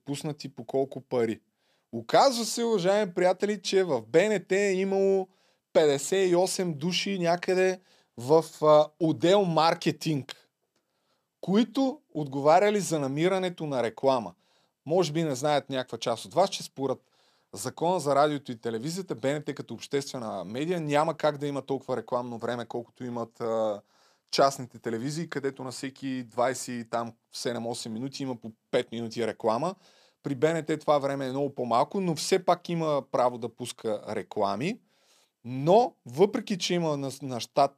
и по колко пари. Оказва се, уважаеми приятели, че в БНТ е имало 58 души някъде в отдел маркетинг, които отговаряли за намирането на реклама. Може би не знаят някаква част от вас, че според... Закона за радиото и телевизията, БНТ като обществена медия, няма как да има толкова рекламно време, колкото имат е, частните телевизии, където на всеки 20, там 7-8 минути има по 5 минути реклама. При БНТ това време е много по-малко, но все пак има право да пуска реклами. Но въпреки, че има на, на штат